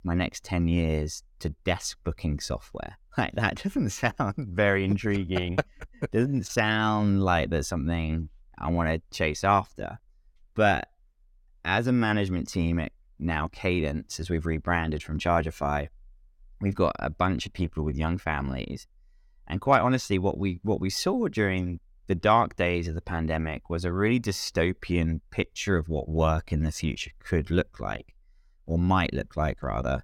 my next ten years, to desk booking software. Like that doesn't sound very intriguing. doesn't sound like there's something I want to chase after. But as a management team at now Cadence, as we've rebranded from Chargify, we've got a bunch of people with young families, and quite honestly, what we what we saw during the dark days of the pandemic was a really dystopian picture of what work in the future could look like. Or might look like rather.